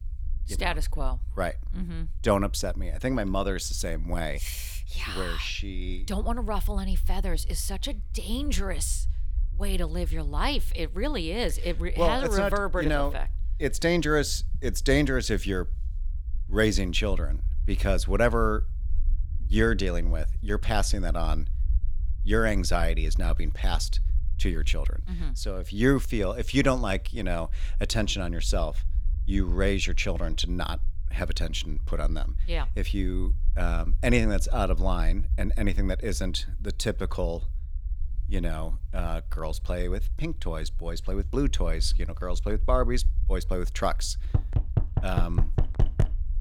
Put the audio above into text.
status know. quo, right? Mm-hmm. Don't upset me. I think my mother's the same way. Yeah, where she don't want to ruffle any feathers is such a dangerous way to live your life it really is it re- well, has a reverberating you know, effect it's dangerous it's dangerous if you're raising children because whatever you're dealing with you're passing that on your anxiety is now being passed to your children mm-hmm. so if you feel if you don't like you know attention on yourself you raise your children to not have attention put on them yeah if you um, anything that's out of line and anything that isn't the typical you know, uh, girls play with pink toys. Boys play with blue toys. Mm-hmm. You know, girls play with Barbies. Boys play with trucks. Um,